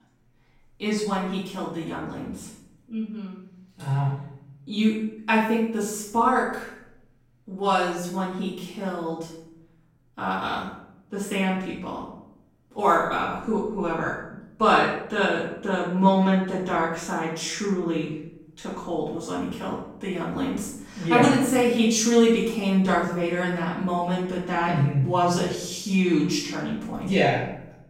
is when he killed the younglings. Mm-hmm. Uh-huh. You, I think the spark was when he killed uh, the sand people. Or uh, who, whoever, but the the moment the dark side truly took hold was when he killed the younglings. Yeah. I wouldn't say he truly became Darth Vader in that moment, but that mm-hmm. was a huge turning point. Yeah,